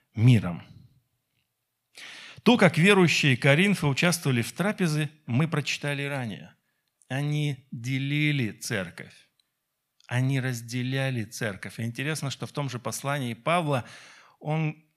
миром. То, как верующие коринфы участвовали в трапезе, мы прочитали ранее. Они делили церковь. Они разделяли церковь. И интересно, что в том же послании Павла он